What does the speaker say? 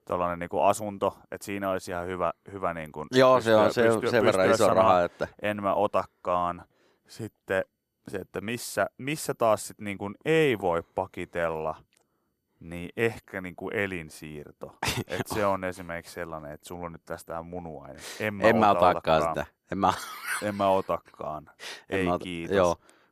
niin kun asunto, että siinä olisi ihan hyvä, hyvä niin kuin Joo, se on pystyä, se, pystyä sen verran iso raha, että en mä otakaan. Sitten se, että missä, missä taas sit niin kun ei voi pakitella, niin, ehkä niin kuin elinsiirto. se on esimerkiksi sellainen, että sulla on nyt tästä munua en mä, mä otakkaan sitä. En, mä... en otakkaan. Ei mä ota... kiitos. Joo.